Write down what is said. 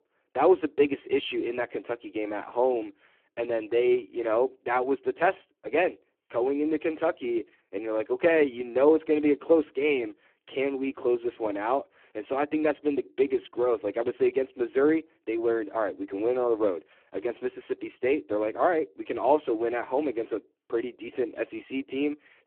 That was the biggest issue in that Kentucky game at home. And then they, you know, that was the test again, going into Kentucky. And you're like, okay, you know, it's going to be a close game. Can we close this one out? And so I think that's been the biggest growth. Like I would say against Missouri, they learned, all right, we can win on the road. Against Mississippi State, they're like, all right, we can also win at home against a pretty decent SEC team.